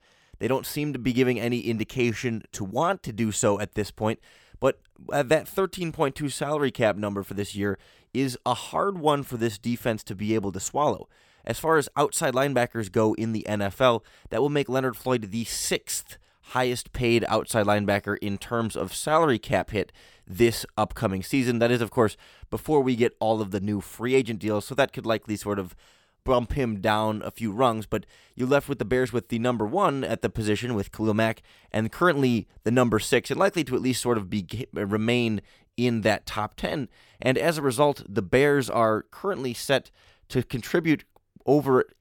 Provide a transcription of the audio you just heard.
They don't seem to be giving any indication to want to do so at this point, but that 13.2 salary cap number for this year is a hard one for this defense to be able to swallow. As far as outside linebackers go in the NFL, that will make Leonard Floyd the sixth. Highest paid outside linebacker in terms of salary cap hit this upcoming season. That is, of course, before we get all of the new free agent deals. So that could likely sort of bump him down a few rungs. But you're left with the Bears with the number one at the position with Khalil Mack and currently the number six and likely to at least sort of be, remain in that top 10. And as a result, the Bears are currently set to contribute over